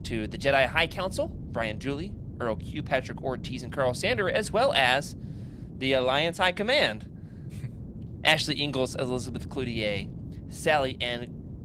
to the Jedi High Council, Brian Julie, Earl Q, Patrick Ortiz, and Carl Sander, as well as the Alliance High Command, Ashley Ingalls, Elizabeth Cloutier, Sally and